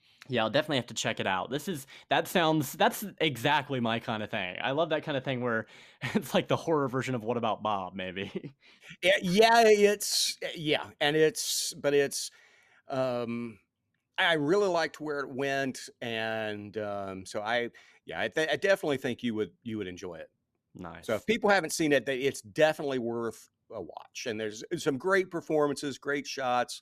Yeah, I'll definitely have to check it out. This is that sounds that's exactly my kind of thing. I love that kind of thing where it's like the horror version of What About Bob? Maybe. Yeah, it's yeah, and it's but it's, um, I really liked where it went, and um, so I yeah, I, th- I definitely think you would you would enjoy it. Nice. So if people haven't seen it, they, it's definitely worth a watch. And there's some great performances, great shots.